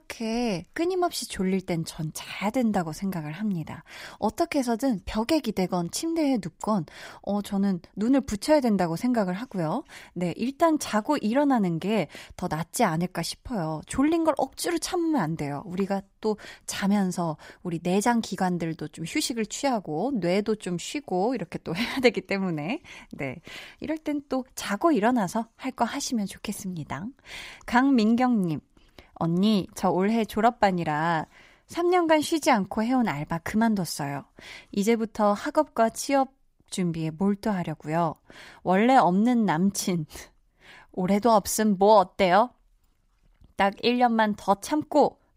끊임없이 졸릴 땐전 자야 된다고 생각을 합니다. 어떻게 해서든 벽에 기대건 침대에 눕건, 어, 저는 눈을 붙여야 된다고 생각을 하고요. 네, 일단 자고 일어나는 게더 낫지 않을까 싶어요. 졸린 걸 억지로 참으면 안 돼요. 우리가 또 자면서 우리 내장 기관들도 좀 휴식을 취하고 뇌도 좀 쉬고 이렇게 또 해야 되기 때문에. 네, 이럴 땐또 자고 일어나서 할거 하시면 좋겠습니다. 강민경님. 언니, 저 올해 졸업반이라 3년간 쉬지 않고 해온 알바 그만뒀어요. 이제부터 학업과 취업 준비에 몰두하려고요. 원래 없는 남친, 올해도 없음 뭐 어때요? 딱 1년만 더 참고